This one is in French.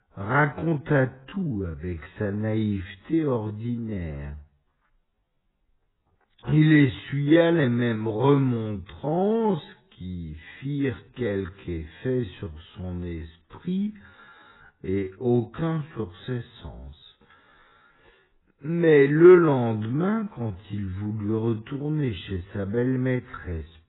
raconta tout avec sa naïveté ordinaire. Il essuya les mêmes remontrances qui firent quelque effet sur son esprit et aucun sur ses sens. Mais le lendemain, quand il voulut retourner chez sa belle maîtresse